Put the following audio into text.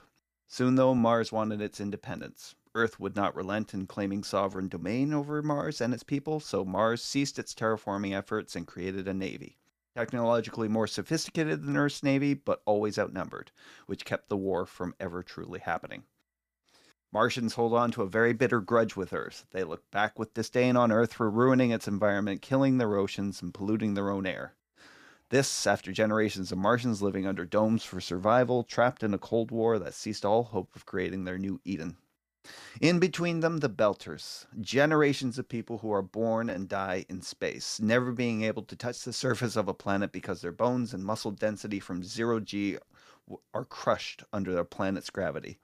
Soon though Mars wanted its independence. Earth would not relent in claiming sovereign domain over Mars and its people, so Mars ceased its terraforming efforts and created a navy. Technologically more sophisticated than Earth's navy, but always outnumbered, which kept the war from ever truly happening. Martians hold on to a very bitter grudge with Earth. They look back with disdain on Earth for ruining its environment, killing their oceans, and polluting their own air. This, after generations of Martians living under domes for survival, trapped in a Cold War that ceased all hope of creating their new Eden. In between them the belters, generations of people who are born and die in space, never being able to touch the surface of a planet because their bones and muscle density from 0g are crushed under their planet's gravity.